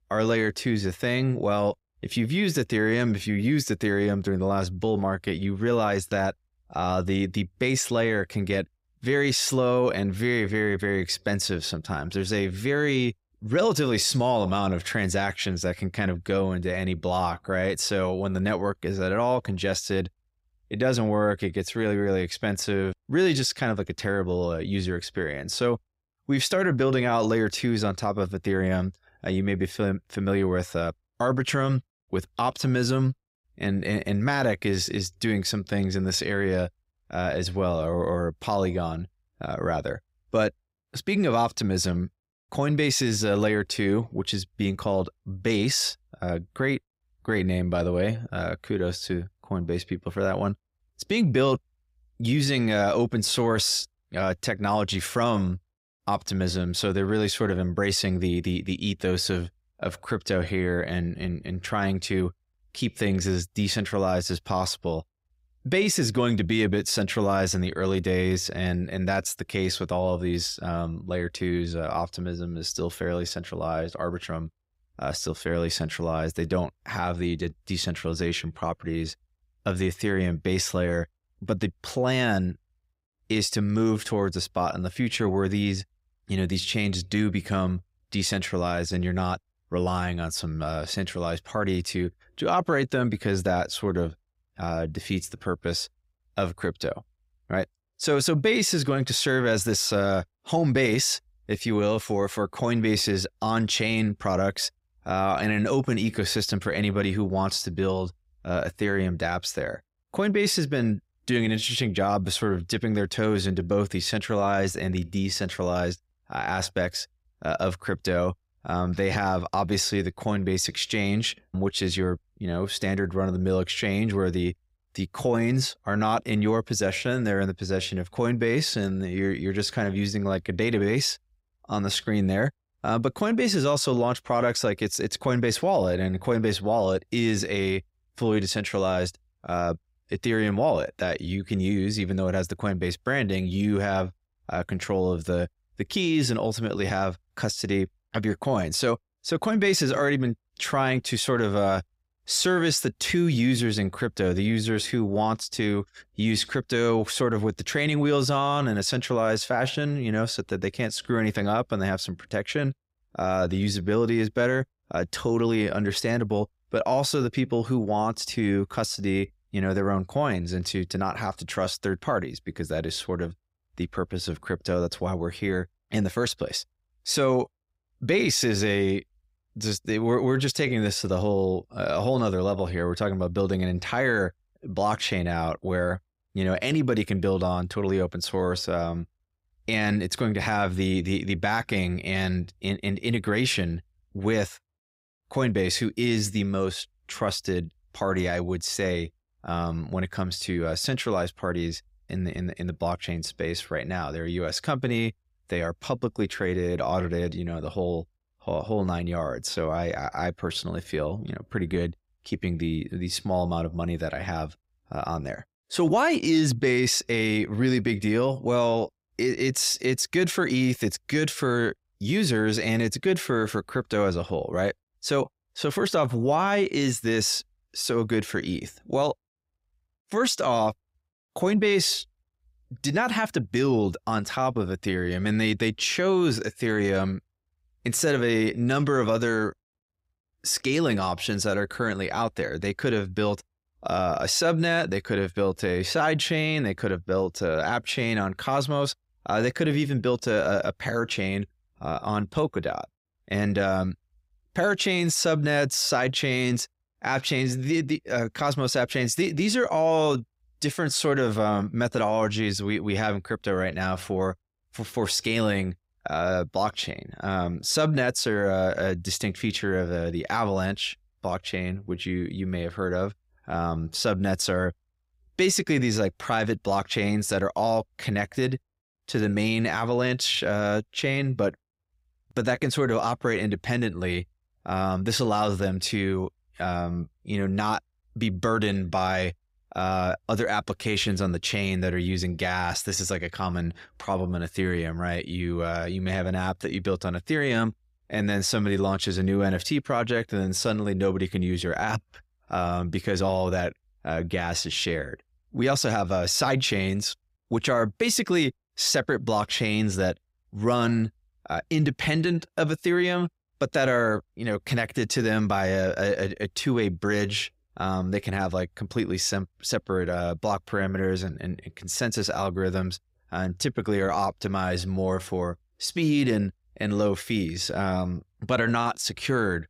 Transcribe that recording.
are layer twos a thing? Well, if you've used Ethereum, if you used Ethereum during the last bull market, you realize that uh, the, the base layer can get very slow and very very very expensive sometimes there's a very relatively small amount of transactions that can kind of go into any block right so when the network is at all congested it doesn't work it gets really really expensive really just kind of like a terrible uh, user experience so we've started building out layer twos on top of ethereum uh, you may be fam- familiar with uh, arbitrum with optimism and, and and matic is is doing some things in this area uh, as well, or, or polygon, uh, rather. But speaking of optimism, Coinbase is a uh, layer two, which is being called Base. Uh, great, great name, by the way. Uh, kudos to Coinbase people for that one. It's being built using uh, open source uh, technology from Optimism, so they're really sort of embracing the the, the ethos of of crypto here and, and and trying to keep things as decentralized as possible. Base is going to be a bit centralized in the early days, and, and that's the case with all of these um, layer twos. Uh, optimism is still fairly centralized, Arbitrum uh, still fairly centralized. They don't have the de- decentralization properties of the Ethereum base layer. But the plan is to move towards a spot in the future where these you know these chains do become decentralized, and you're not relying on some uh, centralized party to to operate them because that sort of uh, defeats the purpose of crypto, right? So, so base is going to serve as this uh, home base, if you will, for for Coinbase's on-chain products uh, and an open ecosystem for anybody who wants to build uh, Ethereum DApps. There, Coinbase has been doing an interesting job of sort of dipping their toes into both the centralized and the decentralized uh, aspects uh, of crypto. Um, they have obviously the Coinbase exchange, which is your you know standard run-of-the-mill exchange where the the coins are not in your possession; they're in the possession of Coinbase, and you're, you're just kind of using like a database on the screen there. Uh, but Coinbase has also launched products like its its Coinbase Wallet, and Coinbase Wallet is a fully decentralized uh, Ethereum wallet that you can use, even though it has the Coinbase branding. You have uh, control of the the keys and ultimately have custody. Of your coin. so so Coinbase has already been trying to sort of uh, service the two users in crypto—the users who wants to use crypto sort of with the training wheels on in a centralized fashion, you know, so that they can't screw anything up and they have some protection. Uh, the usability is better, uh, totally understandable. But also the people who want to custody, you know, their own coins and to to not have to trust third parties because that is sort of the purpose of crypto. That's why we're here in the first place. So base is a just we're, we're just taking this to the whole a uh, whole nother level here we're talking about building an entire blockchain out where you know anybody can build on totally open source um and it's going to have the the, the backing and, and and integration with coinbase who is the most trusted party i would say um when it comes to uh, centralized parties in the, in the in the blockchain space right now they're a us company they are publicly traded, audited—you know, the whole, whole whole nine yards. So I I personally feel you know pretty good keeping the the small amount of money that I have uh, on there. So why is Base a really big deal? Well, it, it's it's good for ETH, it's good for users, and it's good for for crypto as a whole, right? So so first off, why is this so good for ETH? Well, first off, Coinbase. Did not have to build on top of Ethereum and they they chose Ethereum instead of a number of other scaling options that are currently out there. They could have built uh, a subnet, they could have built a sidechain, they could have built a app chain on Cosmos, uh, they could have even built a, a parachain uh, on Polkadot. And um, parachains, subnets, sidechains, app chains, the, the uh, Cosmos app chains, the, these are all. Different sort of um, methodologies we, we have in crypto right now for for, for scaling uh, blockchain um, subnets are a, a distinct feature of uh, the Avalanche blockchain, which you you may have heard of. Um, subnets are basically these like private blockchains that are all connected to the main Avalanche uh, chain, but but that can sort of operate independently. Um, this allows them to um, you know not be burdened by uh, other applications on the chain that are using gas. This is like a common problem in Ethereum, right? You uh, you may have an app that you built on Ethereum, and then somebody launches a new NFT project, and then suddenly nobody can use your app um, because all that uh, gas is shared. We also have uh, side chains, which are basically separate blockchains that run uh, independent of Ethereum, but that are you know connected to them by a, a, a two-way bridge. Um, they can have like completely sem- separate uh, block parameters and, and, and consensus algorithms uh, and typically are optimized more for speed and and low fees um, but are not secured